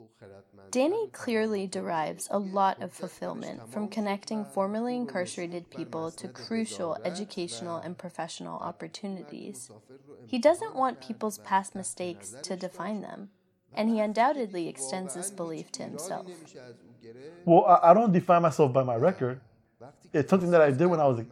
Danny clearly derives a lot of fulfillment from connecting formerly incarcerated people to crucial educational and professional opportunities. He doesn't want people's past mistakes to define them, and he undoubtedly extends this belief to himself. Well, I don't define myself by my record. It's something that I did when I, was a,